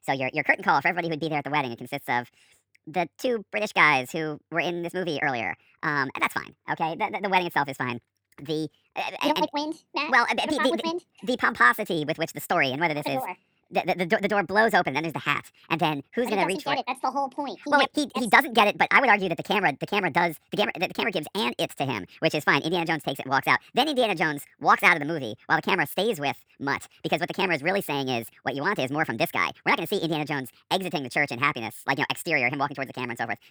So your your curtain call for everybody who would be there at the wedding it consists of the two British guys who were in this movie earlier. Um, that's fine. Okay, the the, the wedding itself is fine. The uh, and, you don't and, like wind. That? Well, the, the, the pomposity with which the story and whether this the is the, the the door the door blows open, and then there's the hat, and then who's going to reach for get it? That's the whole point. He well, wait, he gets... he doesn't get it, but I would argue that the camera the camera does the camera the, the camera gives and it to him, which is fine. Indiana Jones takes it, walks out. Then Indiana Jones walks out of the movie while the camera stays with. Mutt because what the camera is really saying is what you want is more from this guy. We're not going to see Indiana Jones exiting the church in happiness, like you know, exterior, him walking towards the camera and so forth.